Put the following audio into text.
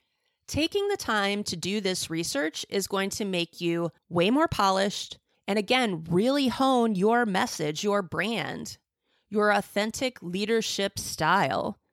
taking the time to do this research is going to make you way more polished. And again, really hone your message, your brand, your authentic leadership style.